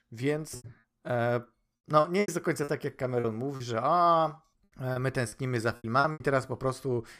Więc. No, nie jest do końca tak, jak Cameron mówi, że o, my tęsknimy za filmami, teraz po prostu